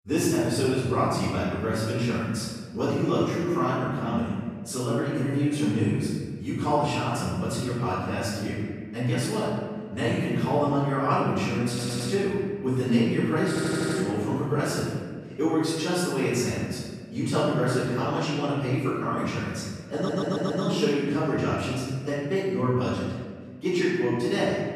This episode is brought to you by Progressive Insurance. Whether you love true crime or comedy, celebrity interviews or news, you call the shots on what's in your podcast queue. And guess what? Now you can call them on your auto insurance too with the Name Your Price tool from Progressive. It works just the way it sounds. You tell Progressive how much you want to pay for car insurance, and they'll show you coverage options that fit your budget. Get your quote today